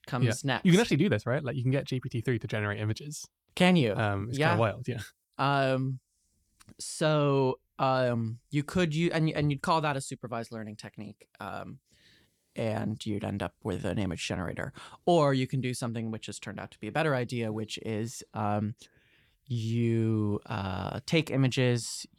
Comes yeah. next. You can actually do this, right? Like you can get GPT-3 to generate images. Can you? Um, it's yeah. kind of wild. Yeah. Um, so um, you could you and, and you'd call that a supervised learning technique. Um, and you'd end up with an image generator. Or you can do something which has turned out to be a better idea, which is um, you uh take images,